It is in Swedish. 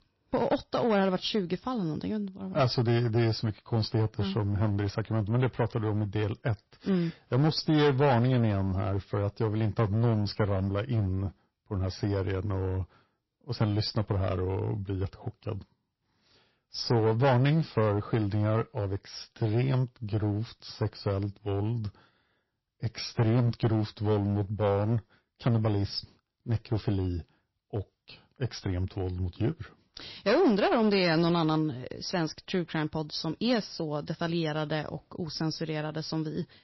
På åtta år hade det varit 20 fall. Det är så mycket konstigheter mm. som händer i sakrament. Men det pratade du om i del ett. Mm. Jag måste ge er varningen igen här för att jag vill inte att någon ska ramla in på den här serien och, och sen lyssna på det här och bli jättechockad. Så varning för skildringar av extremt grovt sexuellt våld, extremt grovt våld mot barn, kanibalism, nekrofili och extremt våld mot djur. Jag undrar om det är någon annan svensk true crime-podd som är så detaljerade och osensurerade som vi.